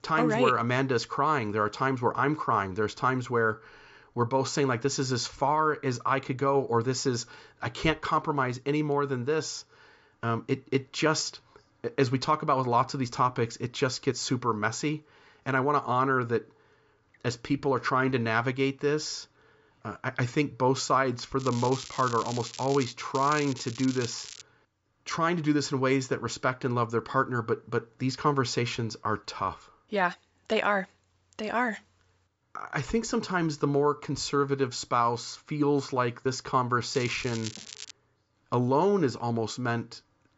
times right. where Amanda's crying. There are times where I'm crying. There's times where we're both saying, like, this is as far as I could go, or this is, I can't compromise any more than this. Um, it, it just, as we talk about with lots of these topics, it just gets super messy. And I want to honor that as people are trying to navigate this, uh, I, I think both sides, for the most part, are almost always trying to do this trying to do this in ways that respect and love their partner but but these conversations are tough yeah they are they are i think sometimes the more conservative spouse feels like this conversation alone is almost meant